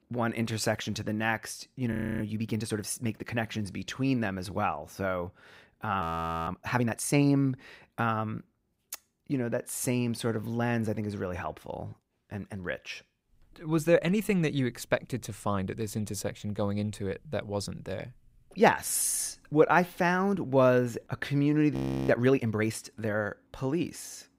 one intersection to the next, you know, you begin to sort of make the connections between them as well. So um, having that same, um, you know, that same sort of lens, I think is really helpful and, and rich. Was there anything that you expected to find at this intersection going into it that wasn't there? Yes. What I found was a community that really embraced their police